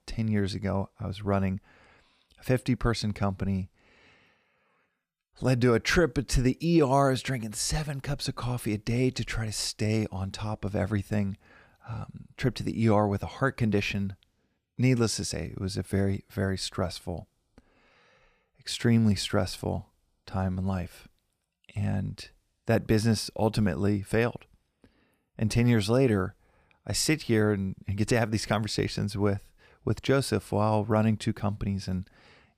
10 years ago. I was running a 50 person company, led to a trip to the ER, was drinking seven cups of coffee a day to try to stay on top of everything. Um, trip to the ER with a heart condition. Needless to say it was a very very stressful extremely stressful time in life and that business ultimately failed and 10 years later i sit here and, and get to have these conversations with with joseph while running two companies and